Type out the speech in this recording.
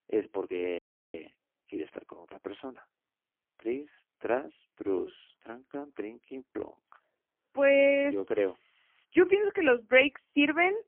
porque quiere estar con otra persona. Tris, Tras, Trus, Tranca, trinqui, plonk. Pues, yo creo. Yo pienso que los breaks sirven